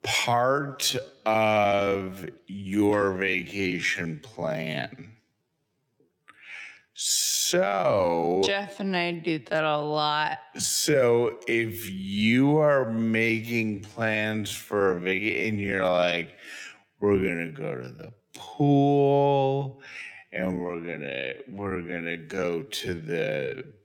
part of your vacation plan so jeff and i do that a lot so if you are making plans for a vacation and you're like we're going to go to the pool and we're going to we're going to go to the